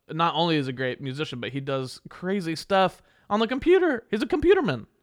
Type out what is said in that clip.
not only is a great musician but he does crazy stuff on the computer he's a computer man